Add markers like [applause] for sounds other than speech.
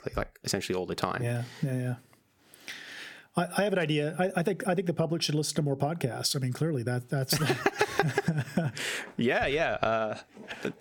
like essentially all the time. Yeah. Yeah. Yeah. I, I have an idea. I, I think, I think the public should listen to more podcasts. I mean, clearly that that's not... [laughs] [laughs] yeah. Yeah. Uh,